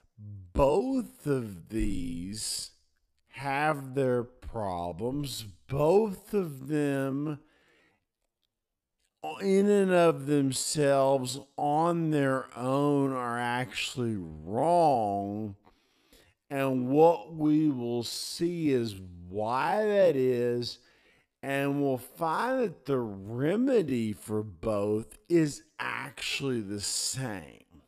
both of these have their problems? Both of them, in and of themselves, on their own, are actually wrong. And what we will see is why that is, and we'll find that the remedy for both is actually the same.